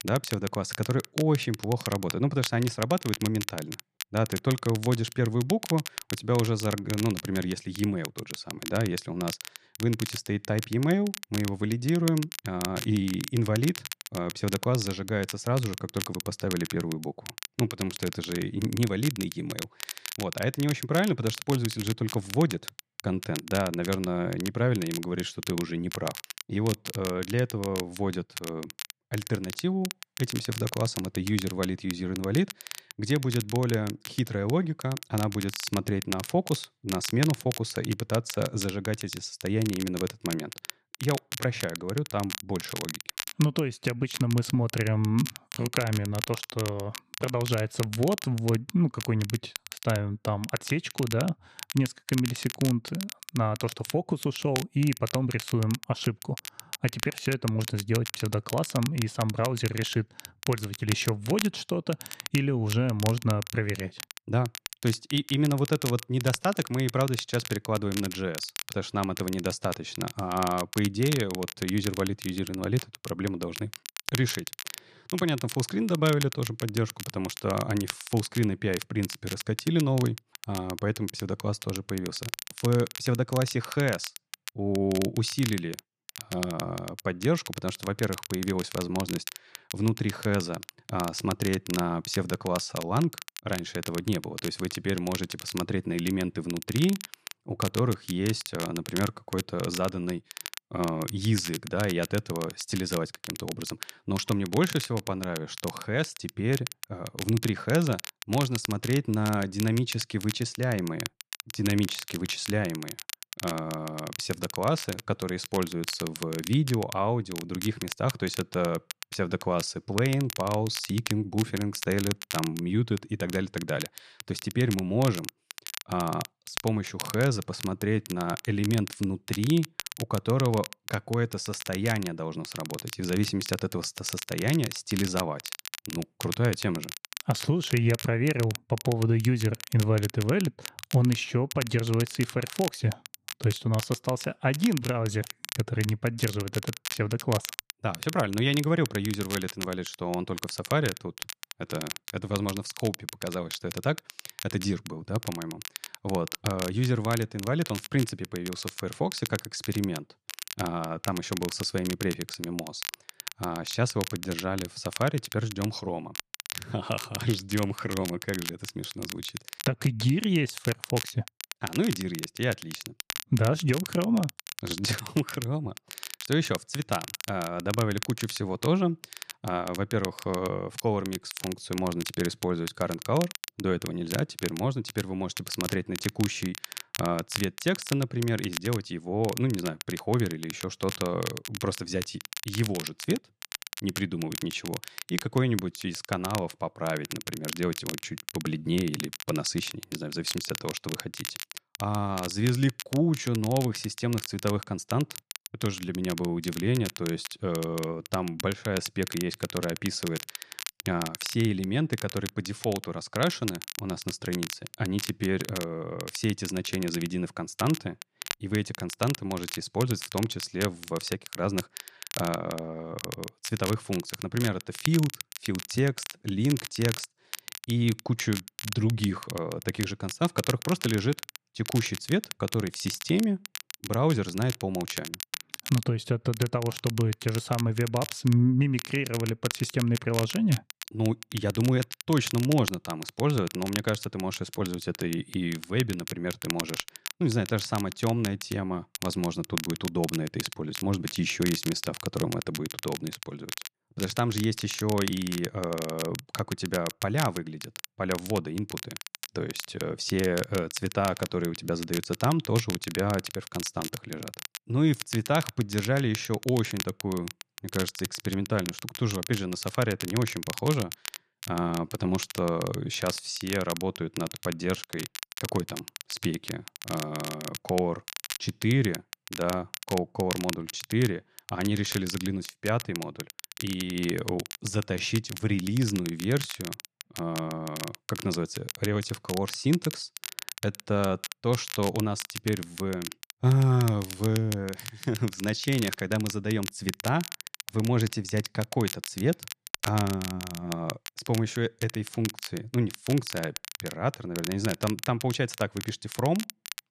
Да, псевдокласса, которые очень плохо работают. Ну, потому что они срабатывают моментально. да, Ты только вводишь первую букву, у тебя уже, зар... ну, например, если e-mail тот же самый, да, если у нас в инпуте стоит type e-mail, мы его валидируем, э- и инвалид, э- псевдокласс зажигается сразу же, как только вы поставили первую букву. Ну, потому что это же невалидный e-mail. Вот. А это не очень правильно, потому что пользователь же только вводит контент. Да, наверное, неправильно ему говорить, что ты уже не прав. И вот э- для этого вводят... Э- альтернативу этим псевдоклассам, это user-valid, user-invalid, где будет более хитрая логика, она будет смотреть на фокус, на смену фокуса и пытаться зажигать эти состояния именно в этот момент. Я упрощаю, говорю, там больше логики. Ну, то есть обычно мы смотрим руками на то, что продолжается вот, ввод, ввод ну, какой-нибудь ставим там отсечку, да, в несколько миллисекунд на то, что фокус ушел, и потом рисуем ошибку. А теперь все это можно сделать псевдоклассом, и сам браузер решит, пользователь еще вводит что-то или уже можно проверять. Да. То есть и, именно вот этот вот недостаток мы и правда сейчас перекладываем на JS, потому что нам этого недостаточно. А по идее вот юзер-валид, юзер-инвалид эту проблему должны решить. Ну, понятно, full screen добавили тоже поддержку, потому что они full screen API в принципе раскатили новый, поэтому псевдокласс тоже появился. В псевдоклассе HS усилили поддержку, потому что, во-первых, появилась возможность внутри ХЭЗа смотреть на псевдокласс ланг. Раньше этого не было, то есть вы теперь можете посмотреть на элементы внутри, у которых есть, например, какой-то заданный язык, да, и от этого стилизовать каким-то образом. Но что мне больше всего понравилось, что ХЭЗ теперь внутри ХЭЗа можно смотреть на динамически вычисляемые динамически вычисляемые псевдоклассы, которые используются в видео, аудио, в других местах, то есть это псевдоклассы playing, pause, seeking, buffering, styled, там, muted и так далее, и так далее. То есть теперь мы можем а, с помощью хэза посмотреть на элемент внутри, у которого какое-то состояние должно сработать, и в зависимости от этого состояния стилизовать. Ну, крутая тема же. А слушай, я проверил по поводу user invalid и valid, он еще поддерживается и в Firefox'е. То есть у нас остался один браузер, который не поддерживает этот псевдокласс. Да, все правильно. Но я не говорил про user valid invalid, что он только в Safari. Тут это, это возможно, в скопе показалось, что это так. Это Dirk был, да, по-моему. Вот. User valid invalid, он, в принципе, появился в Firefox как эксперимент. Там еще был со своими префиксами Moz. Сейчас его поддержали в Safari, теперь ждем хрома. Ждем хрома, как же это смешно звучит. Так и Dir есть в Firefox. А, ну и Dir есть, и отлично. Да, ждем хрома. Ждем хрома. Что еще? В цвета. Добавили кучу всего тоже. Во-первых, в Color Mix функцию можно теперь использовать Current Color. До этого нельзя. Теперь можно. Теперь вы можете посмотреть на текущий цвет текста, например, и сделать его, ну, не знаю, приховер или еще что-то. Просто взять его же цвет, не придумывать ничего. И какой-нибудь из каналов поправить, например, сделать его чуть побледнее или понасыщеннее, не знаю, в зависимости от того, что вы хотите. А, завезли кучу новых системных цветовых констант. Это тоже для меня было удивление. То есть э, там большая спека есть, которая описывает э, все элементы, которые по дефолту раскрашены у нас на странице. Они теперь... Э, все эти значения заведены в константы, и вы эти константы можете использовать в том числе во всяких разных э, цветовых функциях. Например, это field, field-текст, link-текст и кучу других э, таких же констант, в которых просто лежит Текущий цвет, который в системе браузер знает по умолчанию. Ну, то есть, это для того, чтобы те же самые веб-апс мимикрировали подсистемные приложения. Ну, я думаю, это точно можно там использовать. Но мне кажется, ты можешь использовать это и, и в вебе, например, ты можешь, ну, не знаю, та же самая темная тема. Возможно, тут будет удобно это использовать. Может быть, еще есть места, в котором это будет удобно использовать. Потому что там же есть еще и э, как у тебя поля выглядят, поля ввода, инпуты. То есть э, все э, цвета, которые у тебя задаются там, тоже у тебя теперь в константах лежат. Ну и в цветах поддержали еще очень такую, мне кажется, экспериментальную штуку. Тоже, опять же, на Safari это не очень похоже, э, потому что сейчас все работают над поддержкой какой там спеки? Э, core 4, да, Core модуль 4, а они решили заглянуть в пятый модуль и затащить в релизную версию как называется relative color syntax? Это то, что у нас теперь в, в, в значениях, когда мы задаем цвета, вы можете взять какой-то цвет а, с помощью этой функции. Ну, не функция, а оператор, наверное, я не знаю. Там, там получается так: вы пишете FROM